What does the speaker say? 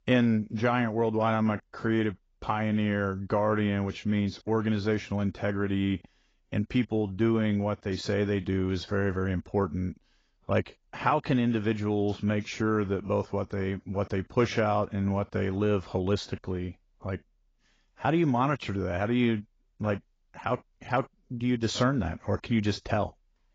in giant worldwide i'm a creative pioneer guardian which means organizational integrity and people doing what they say they do is very very important like how can individuals make sure that both what they what they push out and what they live holistically, like how do you monitor that? How do you like how how do you discern that or can you just tell?